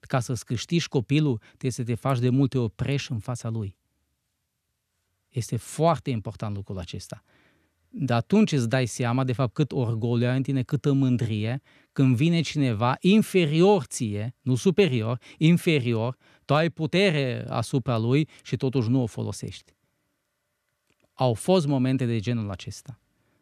Ca să-ți câștigi copilul, trebuie să te faci de multe opreși în fața lui. Este foarte important lucrul acesta. Dar atunci îți dai seama de fapt cât orgoliu în tine, câtă mândrie, când vine cineva inferior ție, nu superior, inferior, tu ai putere asupra lui și totuși nu o folosești. Au fost momente de genul acesta.